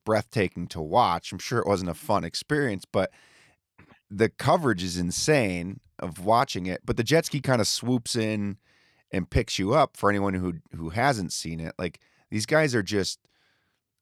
breathtaking to watch. I'm sure it wasn't a fun experience, but the coverage is insane of watching it. But the jet ski kind of swoops in and picks you up for anyone who, who hasn't seen it. Like, these guys are just,